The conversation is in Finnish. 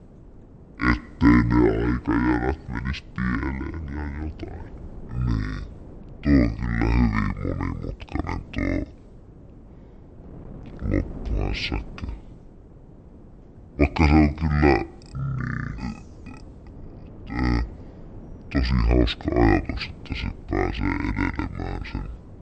ettei ne aikajanat menisi pieleen ja jotain. Niin. Tuo on kyllä hyvin monimutkainen tuo loppuhaissakke. Vaikka se on kyllä niin. eh, eh, tosi hauska ajatus, että se pääsee edelemään sen